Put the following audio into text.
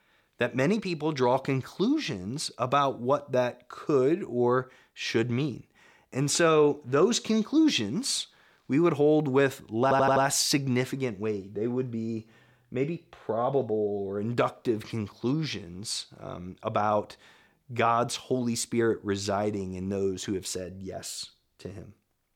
that many people draw conclusions about what that could or should mean. And so those conclusions, we would hold with less significant weight. They would be maybe probable or inductive conclusions um, about God's Holy Spirit residing in those who have said yes to Him.